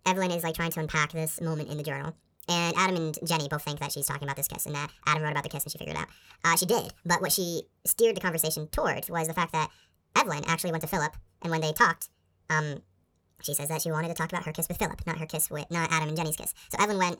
Evelyn is like trying to unpack this moment in the journal. And Adam and Jenny both think that she's talking about this kiss and that Adam wrote about the kiss and she figured it out. Uh, she did, but what she steered the conversation towards was the fact that Evelyn actually went to Philip, and when they talked, um, she says that she wanted to talk about her kiss with philip not her kiss with not adam and jenny's kiss so evelyn went